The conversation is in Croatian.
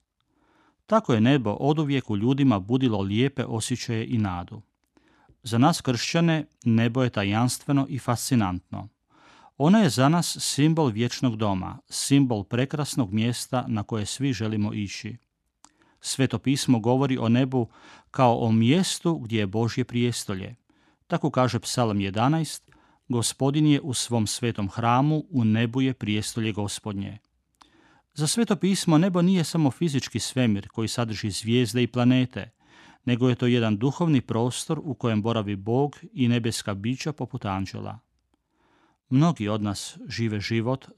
Tako je nebo od u ljudima budilo lijepe osjećaje i nadu. Za nas kršćane nebo je tajanstveno i fascinantno. Ona je za nas simbol vječnog doma, simbol prekrasnog mjesta na koje svi želimo ići. Sveto pismo govori o nebu kao o mjestu gdje je Božje prijestolje. Tako kaže psalm 11, gospodin je u svom svetom hramu, u nebu je prijestolje gospodnje. Za sveto pismo nebo nije samo fizički svemir koji sadrži zvijezde i planete, nego je to jedan duhovni prostor u kojem boravi Bog i nebeska bića poput anđela. Mnogi od nas žive život